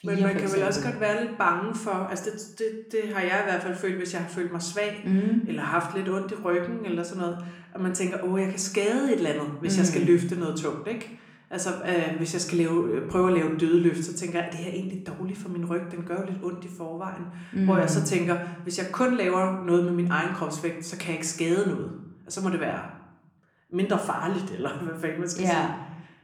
kan for eksempel. vel også godt være lidt bange for, altså det, det, det har jeg i hvert fald følt, hvis jeg har følt mig svag, mm. eller haft lidt ondt i ryggen, eller sådan noget. At man tænker, åh, oh, jeg kan skade et eller andet, hvis mm. jeg skal løfte noget tungt. Ikke? Altså øh, hvis jeg skal prøve at lave løft, så tænker jeg, at det her egentlig dårligt for min ryg. Den gør jo lidt ondt i forvejen. Hvor mm. jeg så tænker, hvis jeg kun laver noget med min egen kropsvægt, så kan jeg ikke skade noget. Altså må det være mindre farligt, eller hvad fanden man skal ja.